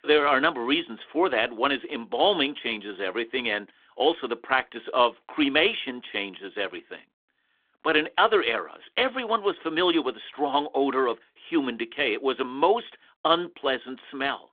there are a number of reasons for that. one is embalming changes everything and also the practice of cremation changes everything. but in other eras, everyone was familiar with the strong odor of human decay. it was a most unpleasant smell.